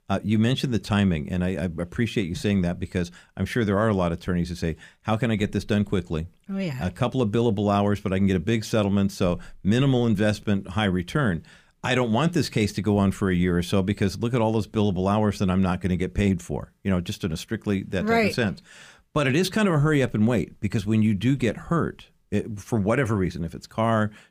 Uh, you mentioned the timing, and I, I appreciate you saying that because I'm sure there are a lot of attorneys who say, How can I get this done quickly? Oh, yeah. A couple of billable hours, but I can get a big settlement, so minimal investment, high return i don't want this case to go on for a year or so because look at all those billable hours that i'm not going to get paid for you know just in a strictly that type right. of sense but it is kind of a hurry up and wait because when you do get hurt it, for whatever reason if it's car